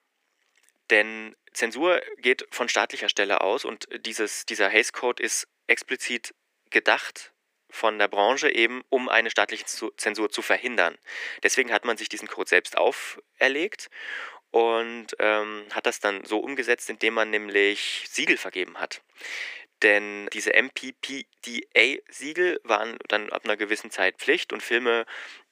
Denn Zensur geht von staatlicher Stelle aus und dieses, dieser Haze-Code ist explizit gedacht von der Branche eben, um eine staatliche Zensur zu verhindern. Deswegen hat man sich diesen Code selbst auferlegt und ähm, hat das dann so umgesetzt, indem man nämlich Siegel vergeben hat. Denn diese MPPDA-Siegel waren dann ab einer gewissen Zeit Pflicht und Filme,